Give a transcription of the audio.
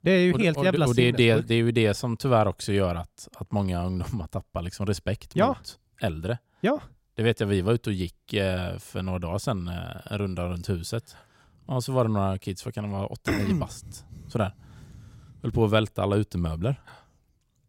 Det är ju det som tyvärr också gör att, att många ungdomar tappar liksom respekt ja. mot äldre. Ja. Det vet jag. Vi var ute och gick för några dagar sedan, en runda runt huset. Och Så var det några kids, vad kan de vara? 8 i bast. Sådär. Höll på att välta alla utemöbler.